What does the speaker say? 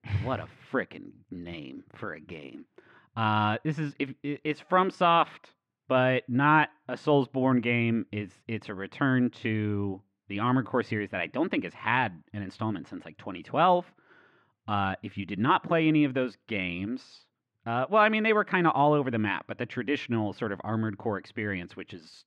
what a freaking name for a game! Uh, this is if it's from Soft. But not a soulsborn game. is It's a return to the Armored Core series that I don't think has had an installment since like twenty twelve. Uh, if you did not play any of those games, uh, well, I mean they were kind of all over the map. But the traditional sort of Armored Core experience, which is